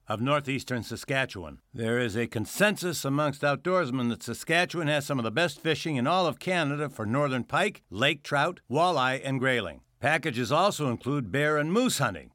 of northeastern Saskatchewan. There is a consensus amongst outdoorsmen that Saskatchewan has some of the best fishing in all of Canada for northern pike, lake trout, walleye, and grayling. Packages also include bear and moose hunting.